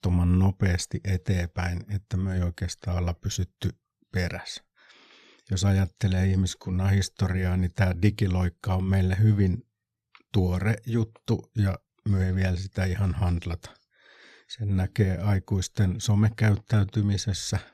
nopeasti eteenpäin, että me ei oikeastaan olla pysytty perässä jos ajattelee ihmiskunnan historiaa, niin tämä digiloikka on meille hyvin tuore juttu ja me ei vielä sitä ihan handlata. Sen näkee aikuisten somekäyttäytymisessä